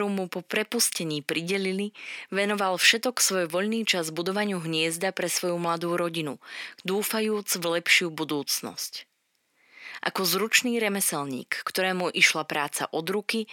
mu po prepustení pridelili, venoval všetok svoj voľný čas budovaniu hniezda pre svoju mladú rodinu, dúfajúc v lepšiu budúcnosť. Ako zručný remeselník, ktorému išla práca od ruky,